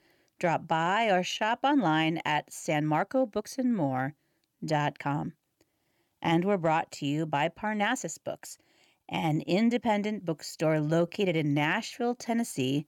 Drop by or shop online at sanmarcobooksandmore.com. And we're brought to you by Parnassus Books. An independent bookstore located in Nashville, Tennessee,